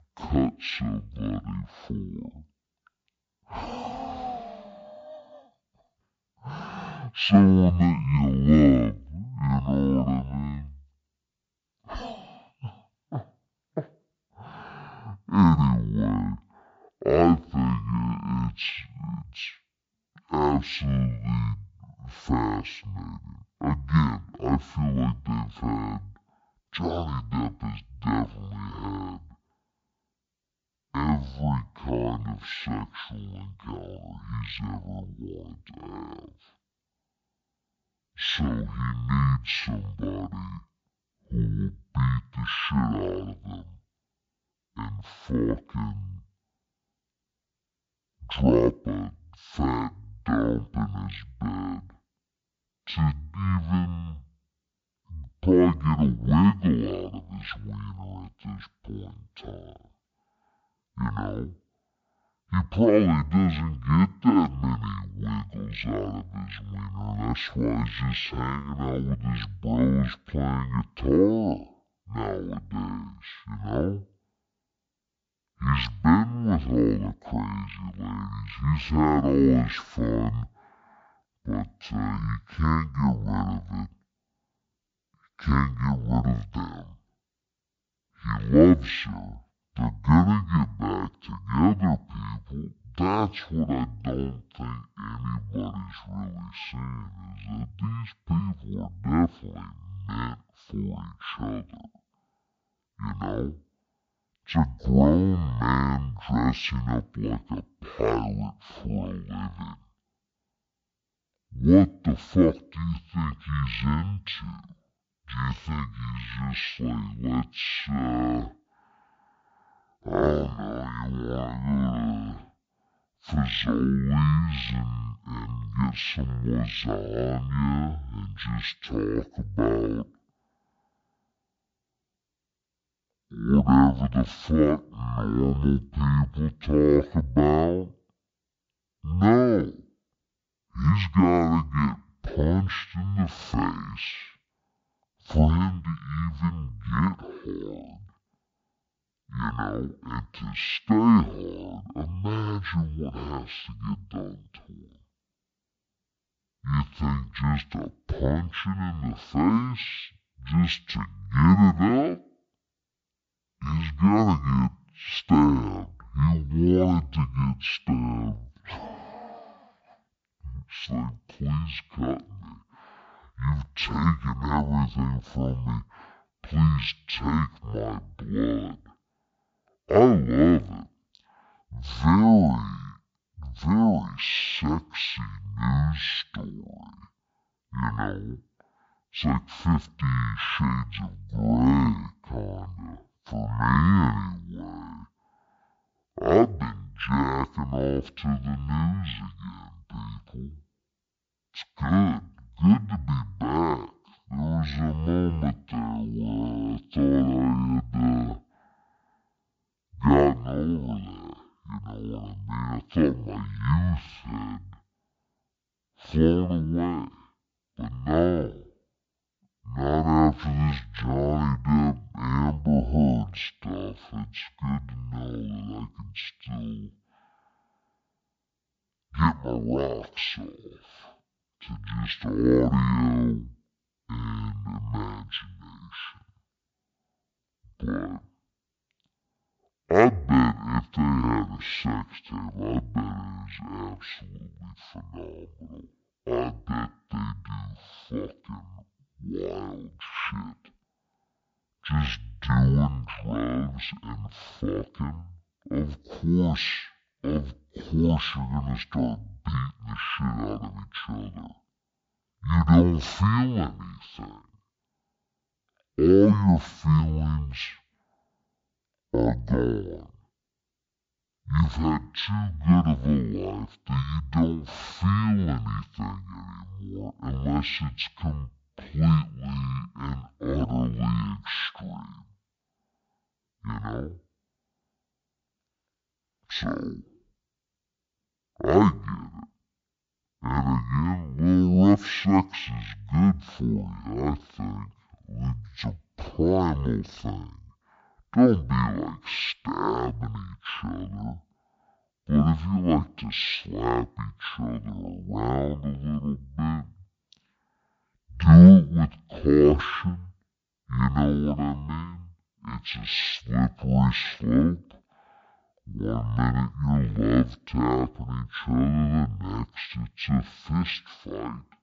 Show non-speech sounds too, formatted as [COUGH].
cut somebody for Someone that you love, you know what I mean. [LAUGHS] anyway, I think it's it's absolutely fascinating. Again, I feel like they've had Johnny Depp has definitely had every kind of sexual encounter he's ever wanted to have, so he needs somebody who will beat the shit out of him and fucking drop a fat dump in his bed to even probably get a wiggle out of his wiener at this point in time, you know. He probably doesn't get that many wiggles out of his Wiener. That's why he's just hanging out with his bros playing guitar nowadays, you know? He's been with all the crazy ladies. He's had all his fun, but uh, he can't get rid of it. He can't get rid of them. He loves her. They're going to get back together, people. That's what I don't think anybody's really seeing is that these people are definitely meant for each other, you know? It's a grown man dressing up like a pirate for a living. What the fuck do you think he's into? Do you think he's just like, "Let's uh" I don't know. You want to go to Fazzoli's and, and get some lasagna and just talk about whatever the fuck normal people talk about? No, he's got to get punched in the face for him to even get hard, you know, and to stay hard. Imagine what has to get done to him. You think just a punching in the face just to get it up? He's got to get stabbed. He wanted to get stabbed. [LAUGHS] he's like, please cut me. You've taken everything from me. Please take my blood. I love it. Very, very sexy news story. You know, it's like 50 Shades of Gray, kind of, for me anyway. I've been jacking off to the news again, people. It's good. Good to be back. There was a moment there where I thought I had uh, gotten over that. You know what I mean? I thought my youth had flown away. But no, not after this Johnny Depp Amber Heard stuff. It's good to know that I can still get my rocks off to just audio and imagination. But. I bet if they had a sex tape, I bet it is absolutely phenomenal. I bet they do fucking wild shit. Just doing drugs and fucking. Of course. Of course you're going to start beating the shit out of each other. You don't feel anything. All your feelings are gone. You've had too good of a life that you don't feel anything anymore unless it's completely and utterly extreme. You know? So, I get it. And again, little rough sex is good for you, I think. It's a primal thing don't be like stabbing each other, but if you like to slap each other around a little bit, do it with caution. you know what i mean? it's a slippery slope. one minute you're love tapping each other, the next it's a fist fight.